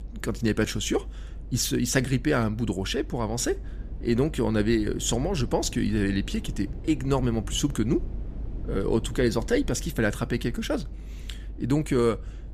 quand il n'y a pas de chaussures il, se, il s'agrippait à un bout de rocher pour avancer, et donc on avait sûrement, je pense, qu'il avait les pieds qui étaient énormément plus souples que nous, euh, en tout cas les orteils, parce qu'il fallait attraper quelque chose. Et donc,